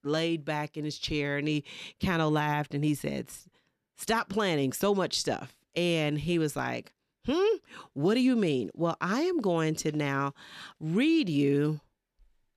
laid back in his chair and he kind of laughed and he said stop planning so much stuff and he was like Hmm, what do you mean? Well, I am going to now read you